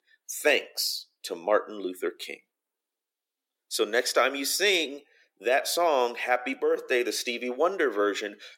thanks to Martin Luther King. So, next time you sing that song, Happy Birthday, the Stevie Wonder version,